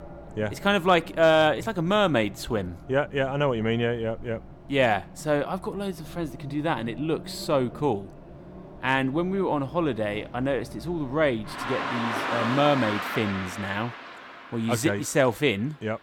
yeah it's kind of like uh it's like a mermaid swim yeah yeah i know what you mean yeah yeah yeah yeah so i've got loads of friends that can do that and it looks so cool and when we were on holiday, I noticed it's all the rage to get these uh, mermaid fins now, Well, you okay. zip yourself in, yep.